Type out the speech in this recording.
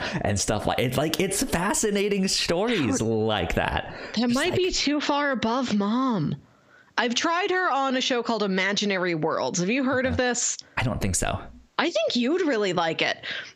and stuff like it's like it's fascinating stories how, like that it might like, be too far above mom I've tried her on a show called Imaginary Worlds. Have you heard uh-huh. of this? I don't think so. I think you'd really like it.